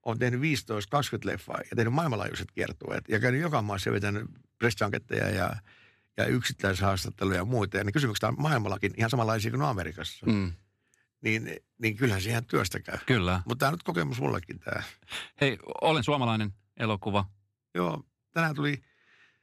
on tehnyt 15-20 leffaa ja tehnyt maailmanlaajuiset kiertueet ja käynyt joka maassa ja vetänyt press ja, ja yksittäishaastatteluja ja muita. Ja ne kysymykset on maailmallakin ihan samanlaisia kuin Amerikassa. Mm niin, niin kyllähän siihen työstä käy. Kyllä. Mutta tämä on nyt kokemus mullekin tämä. Hei, olen suomalainen elokuva. Joo, tänään tuli,